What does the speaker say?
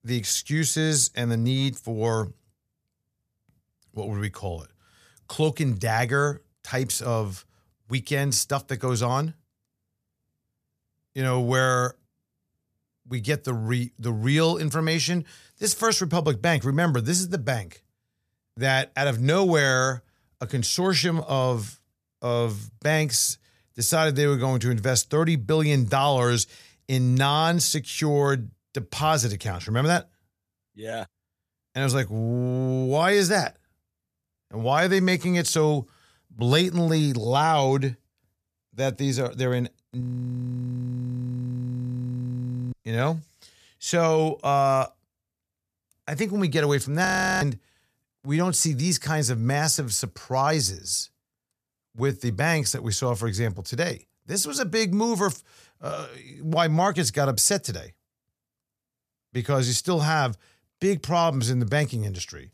the excuses and the need for what would we call it cloak and dagger types of weekend stuff that goes on you know where we get the re- the real information this first republic bank remember this is the bank that out of nowhere a consortium of of banks decided they were going to invest 30 billion dollars in non-secured deposit accounts remember that yeah and I was like why is that and why are they making it so Blatantly loud that these are, they're in you know? So uh, I think when we get away from that and we don't see these kinds of massive surprises with the banks that we saw, for example, today, this was a big mover uh, why markets got upset today because you still have big problems in the banking industry.